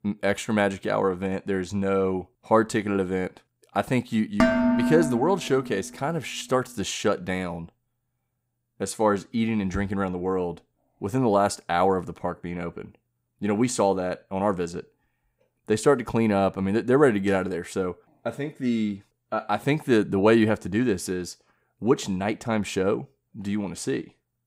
extra Magic Hour event, there is no hard ticketed event. I think you you because the World Showcase kind of starts to shut down as far as eating and drinking around the world within the last hour of the park being open you know we saw that on our visit they started to clean up i mean they're ready to get out of there so i think the i think the the way you have to do this is which nighttime show do you want to see